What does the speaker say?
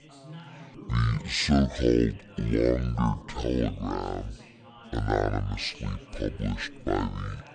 The so called Longer Telegram, anonymously published by the